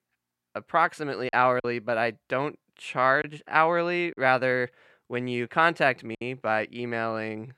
approximately hourly but i don't charge hourly, rather when you contact me by